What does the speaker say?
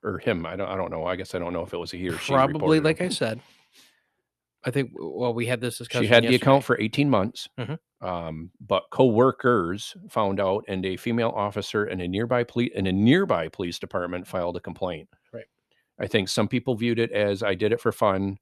Or him? I don't I don't know. I guess I don't know if it was a he or she probably reported. like I said. I think well, we had this discussion. She had yesterday. the account for 18 months. Mm-hmm. Um, but co-workers found out and a female officer and a nearby poli- in a nearby police department filed a complaint. Right. I think some people viewed it as I did it for fun,